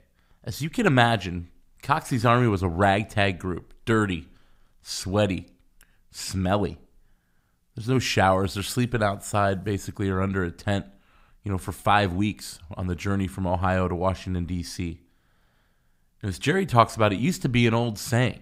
as you can imagine cox's army was a ragtag group dirty Sweaty, smelly. There's no showers. They're sleeping outside, basically, or under a tent, you know, for five weeks on the journey from Ohio to Washington D.C. As Jerry talks about, it used to be an old saying.